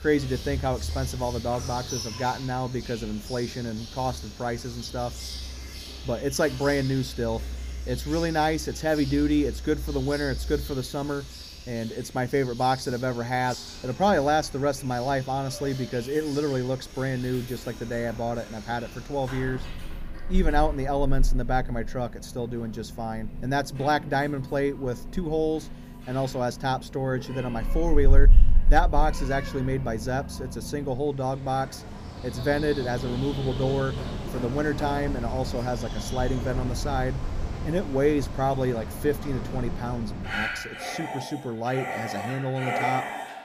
to think how expensive all the dog boxes have gotten now because of inflation and cost of prices and stuff. But it's like brand new still. It's really nice. It's heavy duty. It's good for the winter. It's good for the summer. And it's my favorite box that I've ever had. It'll probably last the rest of my life, honestly, because it literally looks brand new just like the day I bought it, and I've had it for twelve years. Even out in the elements in the back of my truck, it's still doing just fine. And that's black diamond plate with two holes and also has top storage. then on my four-wheeler, that box is actually made by Zepps. It's a single hole dog box. It's vented. it has a removable door for the winter time and it also has like a sliding vent on the side. And it weighs probably like fifteen to twenty pounds max. It's super, super light. It has a handle on the top.